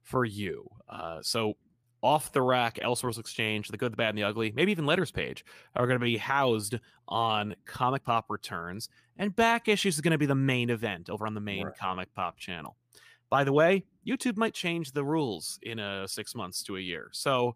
for you. Uh, so off the rack, Elseworlds Exchange, the good, the bad, and the ugly, maybe even letters page are going to be housed on Comic Pop Returns. And back issues is going to be the main event over on the main right. Comic Pop channel. By the way, YouTube might change the rules in a uh, six months to a year. So